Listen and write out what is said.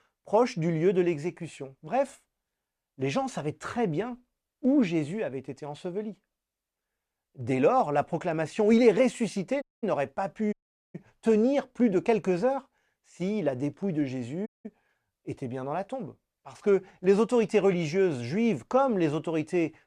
proche du lieu de l'exécution. Bref, les gens savaient très bien où Jésus avait été enseveli. Dès lors, la proclamation Il est ressuscité n'aurait pas pu tenir plus de quelques heures si la dépouille de Jésus était bien dans la tombe. Parce que les autorités religieuses juives comme les autorités